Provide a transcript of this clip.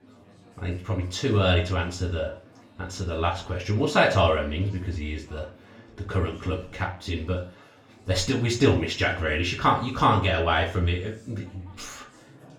I think it's probably too early to answer the answer the last question. We'll say Tyrone Mings because he is the, the current club captain, but... They're still, we still miss Jack Grealish. You can't, you can't get away from it.